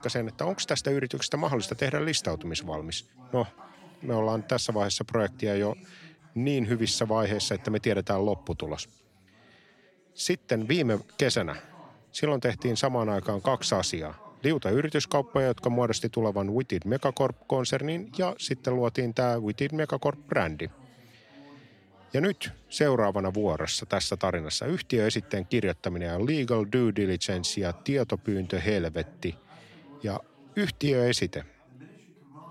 että onko tästä yrityksestä mahdollista tehdä listautumisvalmis. No, me ollaan tässä vaiheessa projektia jo niin hyvissä vaiheissa, että me tiedetään lopputulos. Sitten viime kesänä, silloin tehtiin samaan aikaan kaksi asiaa. Liuta yrityskauppoja, jotka muodosti tulevan Witted Megacorp-konsernin ja sitten luotiin tämä Witted Megacorp-brändi. Ja nyt seuraavana vuorossa tässä tarinassa yhtiöesitteen kirjoittaminen ja legal due diligence ja tietopyyntö helvetti. Ja yhtiöesite,